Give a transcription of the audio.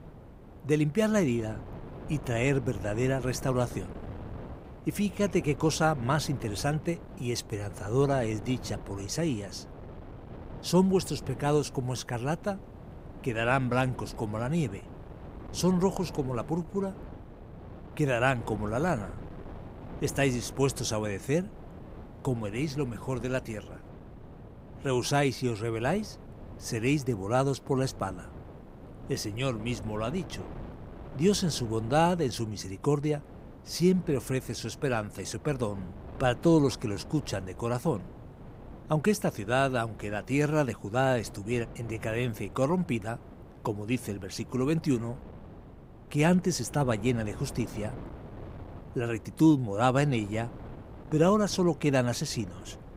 de limpiar la herida y traer verdadera restauración. Y fíjate qué cosa más interesante y esperanzadora es dicha por Isaías, son vuestros pecados como escarlata, quedarán blancos como la nieve. Son rojos como la púrpura, quedarán como la lana. ¿Estáis dispuestos a obedecer? Como eréis lo mejor de la tierra. Rehusáis y os rebeláis, seréis devorados por la espada. El Señor mismo lo ha dicho. Dios en su bondad, en su misericordia, siempre ofrece su esperanza y su perdón para todos los que lo escuchan de corazón. Aunque esta ciudad, aunque la tierra de Judá estuviera en decadencia y corrompida, como dice el versículo 21, que antes estaba llena de justicia, la rectitud moraba en ella, pero ahora solo quedan asesinos,